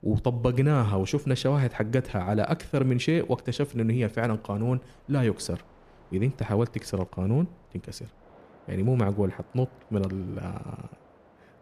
وطبقناها وشفنا شواهد حقتها على اكثر من شيء واكتشفنا انه هي فعلا قانون لا يكسر. واذا انت حاولت تكسر القانون تنكسر. يعني مو معقول حتنط من ال